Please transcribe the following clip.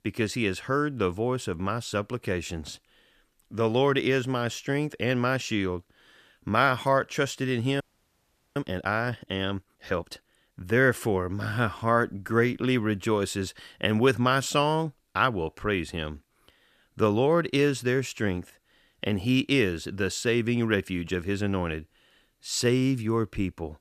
because he has heard the voice of my supplications. The Lord is my strength and my shield. My heart trusted in him, and I am helped. Therefore, my heart greatly rejoices, and with my song I will praise him. The Lord is their strength, and he is the saving refuge of his anointed. Save your people,